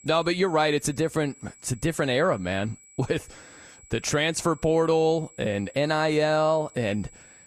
no but you're right it's a different it's a different era man with the transfer portal and nil and